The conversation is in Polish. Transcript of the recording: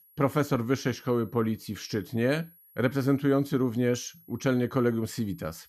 profesor Wyższej Szkoły Policji w Szczytnie, reprezentujący również uczelnię Kolegium Civitas.